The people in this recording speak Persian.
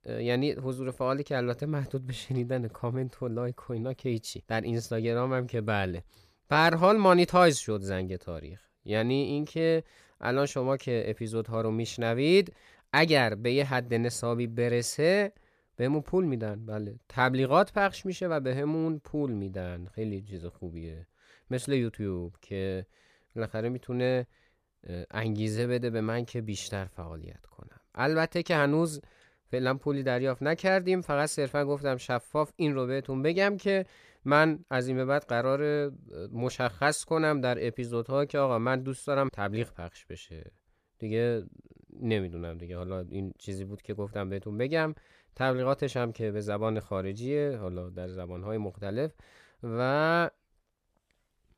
یعنی حضور فعالی که البته محدود به شنیدن کامنت و لایک و اینا که ایچی در اینستاگرام هم که بله به حال مانیتایز شد زنگ تاریخ یعنی اینکه الان شما که اپیزود ها رو میشنوید اگر به یه حد نصابی برسه بهمون به پول میدن بله تبلیغات پخش میشه و بهمون به پول میدن خیلی چیز خوبیه مثل یوتیوب که بالاخره میتونه انگیزه بده به من که بیشتر فعالیت کنم البته که هنوز فعلا پولی دریافت نکردیم فقط صرفا گفتم شفاف این رو بهتون بگم که من از این به بعد قرار مشخص کنم در اپیزودها که آقا من دوست دارم تبلیغ پخش بشه دیگه نمیدونم دیگه حالا این چیزی بود که گفتم بهتون بگم تبلیغاتش هم که به زبان خارجیه حالا در زبانهای مختلف و